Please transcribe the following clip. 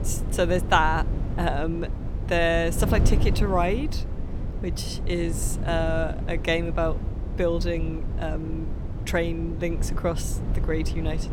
so there's that. Um, there's stuff like Ticket to Ride, which is uh a game about building um train links across the Great